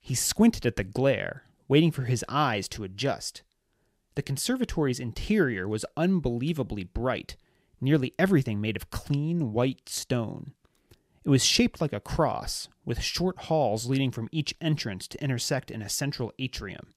He squinted at the glare, waiting for his eyes to adjust. The conservatory's interior was unbelievably bright, nearly everything made of clean, white stone. It was shaped like a cross, with short halls leading from each entrance to intersect in a central atrium.